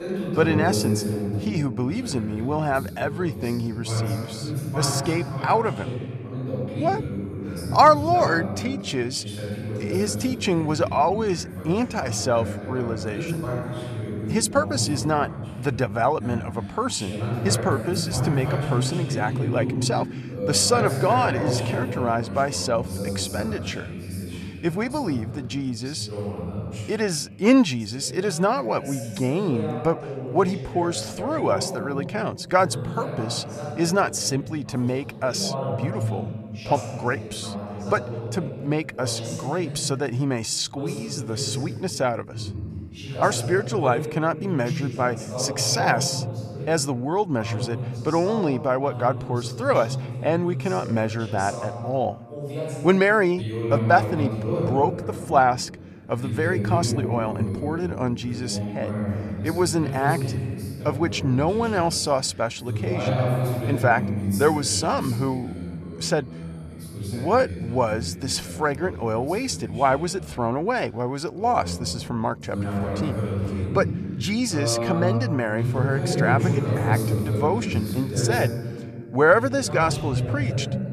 But in essence, he who believes in me will have everything he receives escape out of him. What? Our Lord teaches, his teaching was always anti self realization. His purpose is not. The development of a person. His purpose is to make a person exactly like himself. The Son of God is characterized by self expenditure. If we believe that Jesus, it is in Jesus, it is not what we gain, but what he pours through us that really counts. God's purpose is not simply to make us beautiful, plump grapes, but to make us grapes so that he may squeeze the sweetness out of us. Our spiritual life cannot be measured by success as the world measures it, but only by what God pours through us, and we cannot measure that at all. When Mary of Bethany broke the flask of the very costly oil and poured it on Jesus' head, it was an act of which no one else saw special occasion. In fact, there was some who said what was this fragrant oil wasted? Why was it thrown away? Why was it lost? This is from Mark chapter 14. But Jesus commended Mary for her extravagant act of devotion and said, Wherever this gospel is preached,